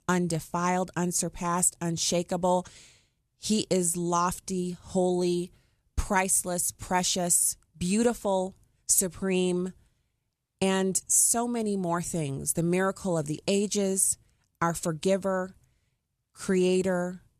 undefiled, unsurpassed, unshakable. He is lofty, holy, priceless, precious, beautiful, supreme, and so many more things. The miracle of the ages, our forgiver, creator.